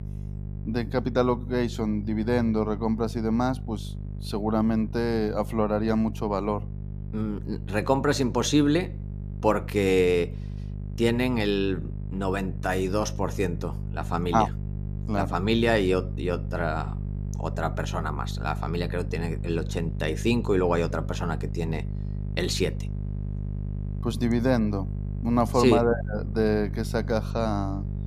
de capital location, dividendos, recompras y demás, pues seguramente afloraría mucho valor. Recompra es imposible porque tienen el 92% la familia. Ah, La familia y, y otra. Otra persona más. La familia creo que tiene el 85 y luego hay otra persona que tiene el 7. Pues dividendo. Una forma sí. de, de que esa caja.